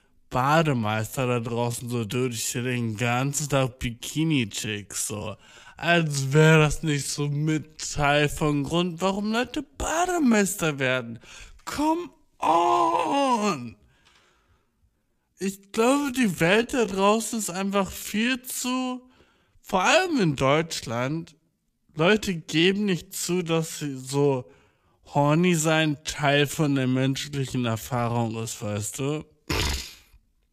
Bademeister da draußen, so dürfte den ganzen Tag Bikini-Chicks so. Als wäre das nicht so mit Teil von Grund, warum Leute Bademeister werden. Komm on! Ich glaube, die Welt da draußen ist einfach viel zu. Vor allem in Deutschland. Leute geben nicht zu, dass sie so Horny sein Teil von der menschlichen Erfahrung ist, weißt du?